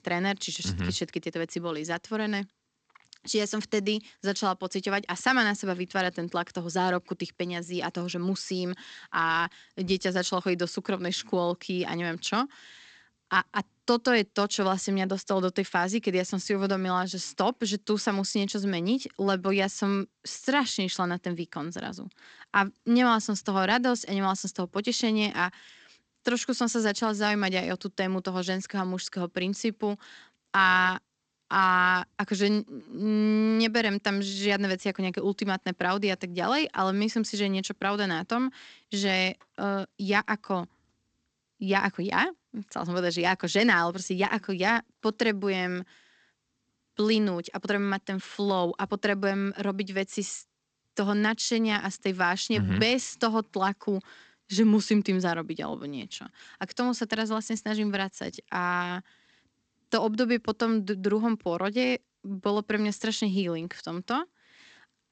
tréner, čiže všetky, mm-hmm. všetky tieto veci boli zatvorené. Čiže ja som vtedy začala pociťovať a sama na seba vytvárať ten tlak toho zárobku, tých peňazí a toho, že musím a dieťa začalo chodiť do súkromnej škôlky a neviem čo. A, a, toto je to, čo vlastne mňa dostalo do tej fázy, keď ja som si uvedomila, že stop, že tu sa musí niečo zmeniť, lebo ja som strašne išla na ten výkon zrazu. A nemala som z toho radosť a nemala som z toho potešenie a trošku som sa začala zaujímať aj o tú tému toho ženského a mužského princípu. A a akože neberem tam žiadne veci ako nejaké ultimátne pravdy a tak ďalej, ale myslím si, že je niečo pravda na tom, že ja ako ja, ako ja chcela som povedať, že ja ako žena, ale proste ja ako ja potrebujem plynúť a potrebujem mať ten flow a potrebujem robiť veci z toho nadšenia a z tej vášne mm-hmm. bez toho tlaku, že musím tým zarobiť alebo niečo. A k tomu sa teraz vlastne snažím vrácať a to obdobie po tom druhom pôrode bolo pre mňa strašne healing v tomto.